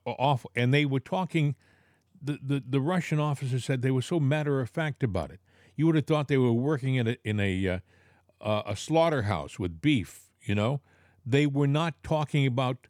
off, and they were talking. the, the, the Russian officer said they were so matter of fact about it. You would have thought they were working in a in a, uh, a slaughterhouse with beef. You know, they were not talking about